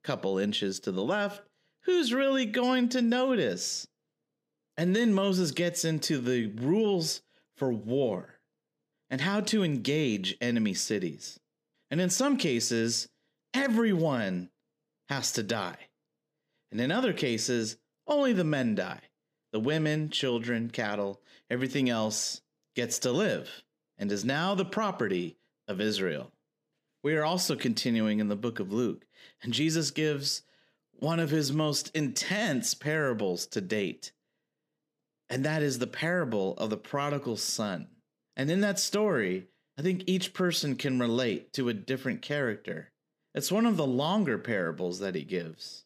Couple inches to the left, who's really going to notice? And then Moses gets into the rules for war and how to engage enemy cities. And in some cases, everyone has to die. And in other cases, only the men die. The women, children, cattle, everything else gets to live and is now the property of Israel. We are also continuing in the book of Luke, and Jesus gives one of his most intense parables to date, and that is the parable of the prodigal son. And in that story, I think each person can relate to a different character. It's one of the longer parables that he gives.